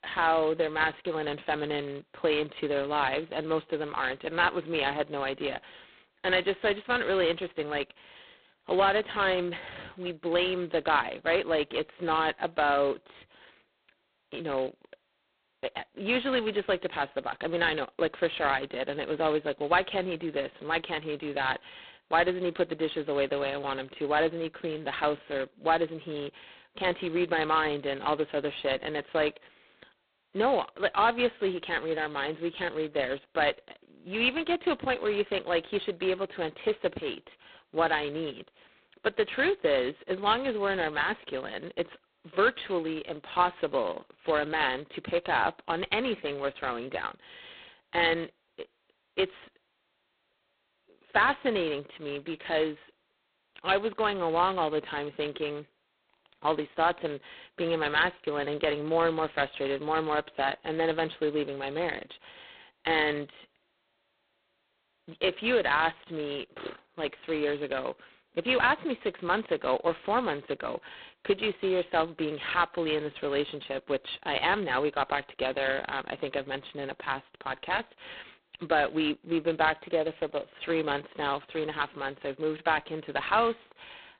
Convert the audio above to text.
how their masculine and feminine play into their lives, and most of them aren't. And that was me, I had no idea and i just so i just found it really interesting like a lot of time we blame the guy right like it's not about you know usually we just like to pass the buck i mean i know like for sure i did and it was always like well why can't he do this and why can't he do that why doesn't he put the dishes away the way i want him to why doesn't he clean the house or why doesn't he can't he read my mind and all this other shit and it's like no, obviously, he can't read our minds. We can't read theirs. But you even get to a point where you think, like, he should be able to anticipate what I need. But the truth is, as long as we're in our masculine, it's virtually impossible for a man to pick up on anything we're throwing down. And it's fascinating to me because I was going along all the time thinking, all these thoughts and being in my masculine and getting more and more frustrated more and more upset and then eventually leaving my marriage and if you had asked me like three years ago if you asked me six months ago or four months ago could you see yourself being happily in this relationship which i am now we got back together um, i think i've mentioned in a past podcast but we we've been back together for about three months now three and a half months i've moved back into the house